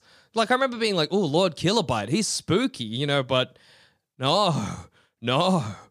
Like, I remember being like, oh, Lord bite. he's spooky, you know, but no, no.